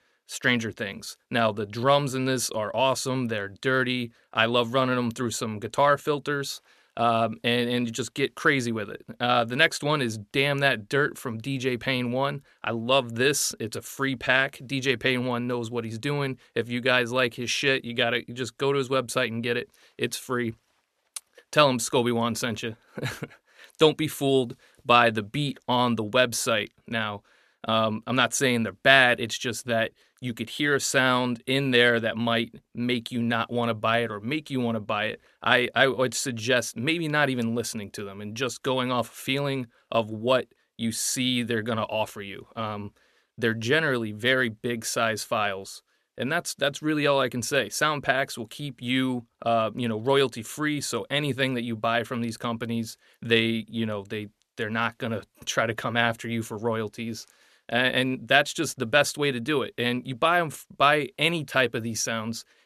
Stranger Things. Now the drums in this are awesome. They're dirty. I love running them through some guitar filters, um, and, and you just get crazy with it. Uh, the next one is Damn That Dirt from DJ Payne One. I love this. It's a free pack. DJ Payne One knows what he's doing. If you guys like his shit, you gotta you just go to his website and get it. It's free. Tell him scoby One sent you. Don't be fooled by the beat on the website now. Um, i'm not saying they 're bad it 's just that you could hear a sound in there that might make you not want to buy it or make you want to buy it I, I would suggest maybe not even listening to them and just going off a feeling of what you see they're going to offer you um they 're generally very big size files and that's that 's really all I can say. Sound packs will keep you uh you know royalty free so anything that you buy from these companies they you know they they're not going to try to come after you for royalties and that's just the best way to do it and you buy, them, buy any type of these sounds